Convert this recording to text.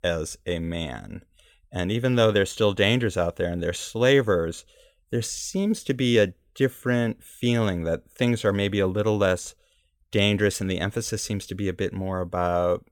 as a man and even though there's still dangers out there and there's slavers there seems to be a different feeling that things are maybe a little less dangerous and the emphasis seems to be a bit more about